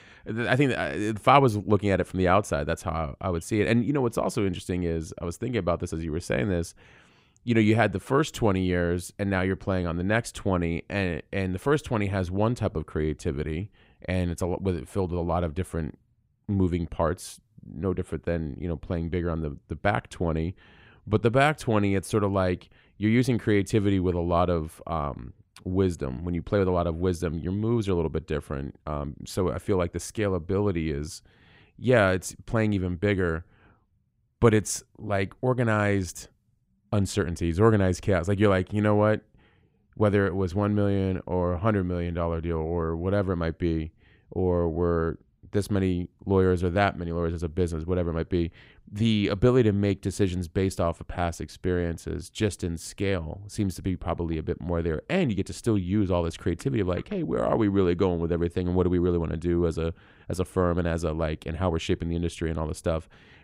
I think if I was looking at it from the outside, that's how I would see it. and you know what's also interesting is I was thinking about this as you were saying this you know you had the first twenty years and now you're playing on the next twenty and and the first twenty has one type of creativity and it's a lot with it filled with a lot of different moving parts, no different than you know playing bigger on the the back twenty. but the back twenty it's sort of like you're using creativity with a lot of um wisdom. When you play with a lot of wisdom, your moves are a little bit different. Um, so I feel like the scalability is yeah, it's playing even bigger. But it's like organized uncertainties, organized chaos. Like you're like, you know what? Whether it was one million or a hundred million dollar deal or whatever it might be, or we're this many lawyers or that many lawyers as a business whatever it might be the ability to make decisions based off of past experiences just in scale seems to be probably a bit more there and you get to still use all this creativity of like hey where are we really going with everything and what do we really want to do as a as a firm and as a like and how we're shaping the industry and all this stuff